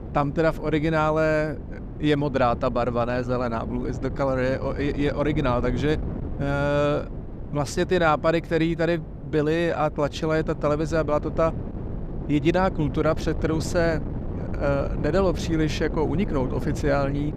tam teda v originále je modrá ta barvaná, zelená, blue is the color, je, je, je originál. Takže e, vlastně ty nápady, které tady byly a tlačila je ta televize, a byla to ta jediná kultura, před kterou se e, nedalo příliš jako uniknout oficiální,